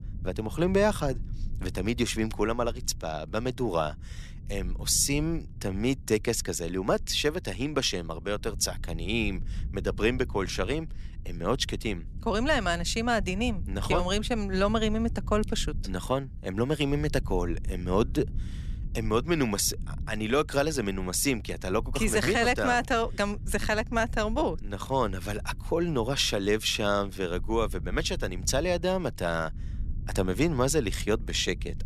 ואתם אוכלים ביחד. ותמיד יושבים כולם על הרצפה, במדורה, הם עושים תמיד טקס כזה, לעומת שבט ההימבה שהם הרבה יותר צעקניים, מדברים בקול שרים, הם מאוד שקטים. קוראים להם האנשים העדינים. נכון. כי אומרים שהם לא מרימים את הכל פשוט. נכון, הם לא מרימים את הכל, הם מאוד... הם מאוד מנומסים, אני לא אקרא לזה מנומסים, כי אתה לא כל כך מבין אותם. כי זה חלק מהתרבות. נכון, אבל הכל נורא שלב שם ורגוע, ובאמת שאתה נמצא לידם, אתה מבין מה זה לחיות בשקט.